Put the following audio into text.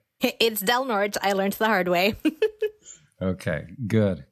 It's Del Norte. I learned the hard way. okay, good,